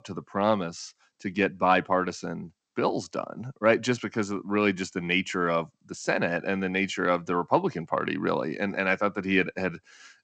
to the promise. To get bipartisan bills done, right, just because of really just the nature of the Senate and the nature of the Republican Party, really, and and I thought that he had had